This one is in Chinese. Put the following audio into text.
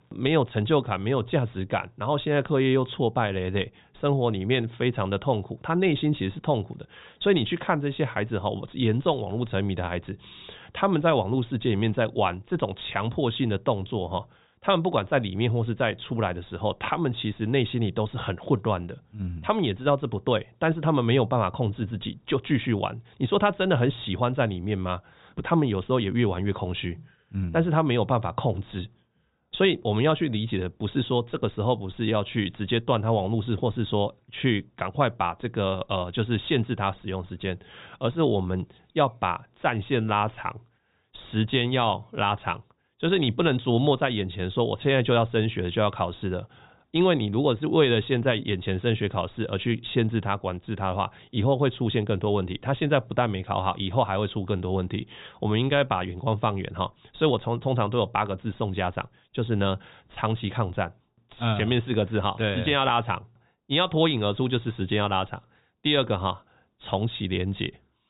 没有成就感，没有价值感，然后现在课业又挫败累累，生活里面非常的痛苦，他内心其实是痛苦的。所以你去看这些孩子哈，我们严重网络沉迷的孩子，他们在网络世界里面在玩这种强迫性的动作哈。他们不管在里面或是在出来的时候，他们其实内心里都是很混乱的。嗯，他们也知道这不对，但是他们没有办法控制自己，就继续玩。你说他真的很喜欢在里面吗？他们有时候也越玩越空虚。嗯，但是他没有办法控制。所以我们要去理解的，不是说这个时候不是要去直接断他网络，是或是说去赶快把这个呃，就是限制他使用时间，而是我们要把战线拉长，时间要拉长。就是你不能琢磨在眼前，说我现在就要升学就要考试的，因为你如果是为了现在眼前升学考试而去限制他管制他的话，以后会出现更多问题。他现在不但没考好，以后还会出更多问题。我们应该把眼光放远哈。所以我从通常都有八个字送家长，就是呢，长期抗战，前面四个字哈，时间要拉长。你要脱颖而出，就是时间要拉长。第二个哈，重启连接